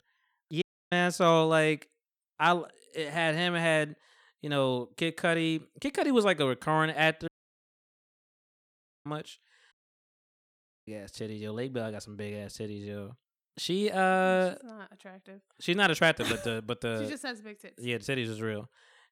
yeah man so like i it had him it had you know kid cuddy kid cuddy was like a recurring actor that much big ass titties yo lake bell got some big ass titties yo she uh she's not attractive she's not attractive but the but the she just has big tits yeah the titties is real